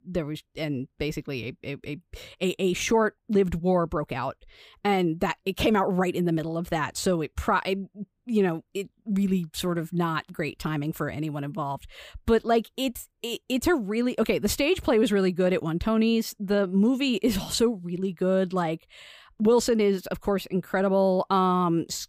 there was and basically a a, a, a short-lived war broke out, and that it came out right in the middle of that, so it probably. You know, it really sort of not great timing for anyone involved, but like it's it, it's a really okay. The stage play was really good at one Tony's. The movie is also really good. Like Wilson is of course incredible. Um, uh,